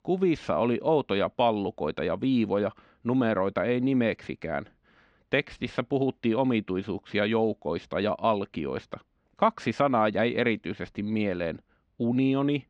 Kuvissa oli outoja pallukoita ja viivoja, numeroita ei nimeksikään. Tekstissä puhuttiin omituisuuksia joukoista ja alkioista, Kaksi sanaa jäi erityisesti mieleen. Unioni,